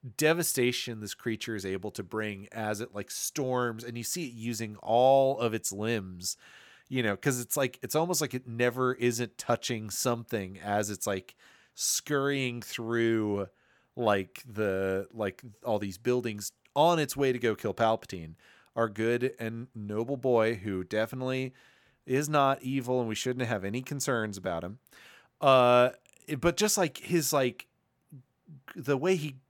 devastation this creature is able to bring as it like storms, and you see it using all of its limbs, you know, because it's like it's almost like it never isn't touching something as it's like scurrying through like the like all these buildings on its way to go kill Palpatine. Our good and noble boy who definitely is not evil and we shouldn't have any concerns about him. Uh it, but just like his like the way he